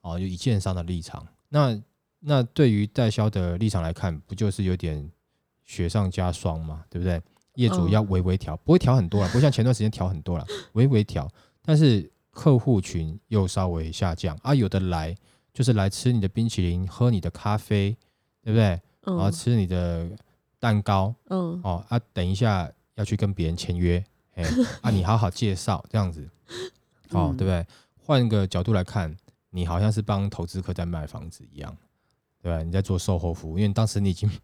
哦，就一件商的立场，那那对于代销的立场来看，不就是有点雪上加霜嘛，对不对？业主要微微调、oh.，不会调很多了，不像前段时间调很多了，微微调，但是客户群又稍微下降。啊，有的来就是来吃你的冰淇淋，喝你的咖啡，对不对？Oh. 然后吃你的蛋糕，嗯、oh.，哦，啊，等一下要去跟别人签约，诶 ，啊，你好好介绍这样子，哦，嗯、对不对？换个角度来看。你好像是帮投资客在卖房子一样，对吧？你在做售后服务，因为当时你已经